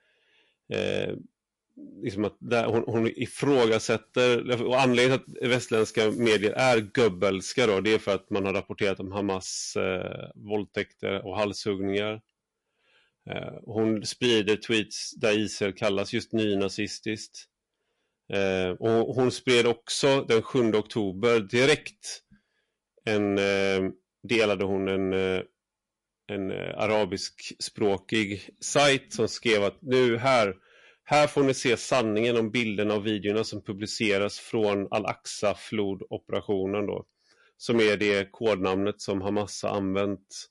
liksom att där hon, hon ifrågasätter, och anledningen till att västerländska medier är gubbelska då det är för att man har rapporterat om Hamas eh, våldtäkter och halshuggningar. Hon sprider tweets där Israel kallas just nynazistiskt. Och hon spred också den 7 oktober direkt en delade hon en, en arabisk-språkig sajt som skrev att nu här, här får ni se sanningen om bilden och videorna som publiceras från Al-Aqsa flodoperationen då som är det kodnamnet som Hamas har använt